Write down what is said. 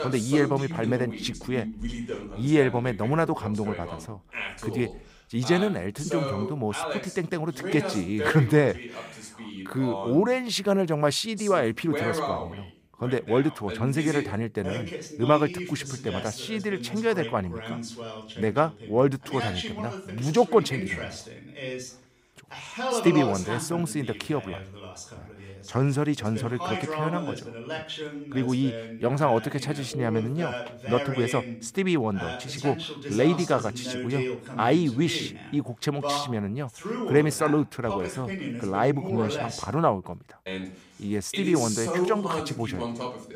이 앨범이 발매된 직후에 이 앨범에 너무나도 감동을 받아서 그 뒤에 이제는 엘튼 존 경도 뭐 스포티땡땡으로 듣겠지. 그런데 그 오랜 시간을 정말 CD와 LP로 들었을 거 아니에요. 근데 월드 투어 전 세계를 다닐 때는 음악을 듣고 싶을 때마다 C D를 챙겨야 될거 아닙니까? 내가 월드 투어 다닐 때마다 무조건 챙기는 앨범. 스티비 원더의 'Songs in the Key of Life' 전설이 전설을 그렇게 표현한 거죠. 그리고 이 영상 어떻게 찾으시냐면요 노트북에서 스티비 원더 치시고 레이디가가 치시고요 'I Wish' 이곡 제목 치시면은요 그래미 셀로우트라고 해서 그 라이브 공연 이랑 바로 나올 겁니다. 이게 스티비 원더의 표정도 같이 보셔야 돼요.